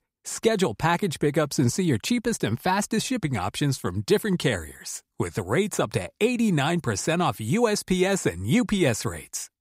Schedule package pickups and see your cheapest and fastest shipping options from different carriers. With rates up to 89% off USPS and UPS rates.